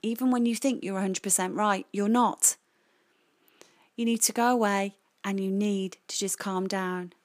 Even when you think you're 100% right, you're not. You need to go away and you need to just calm down.